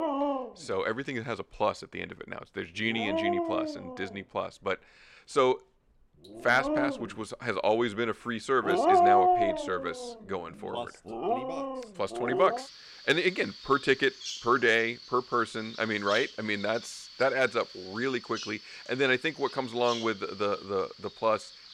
So everything that has a plus at the end of it now. There's Genie and Genie Plus and Disney Plus. But so. FastPass, which was has always been a free service, is now a paid service going forward. Plus twenty bucks. Plus twenty bucks, and again per ticket, per day, per person. I mean, right? I mean, that's that adds up really quickly. And then I think what comes along with the the the plus